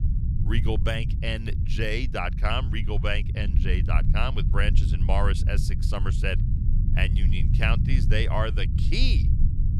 regalbanknj.com regalbanknj.com with branches in morris essex somerset and Union Counties. They are the key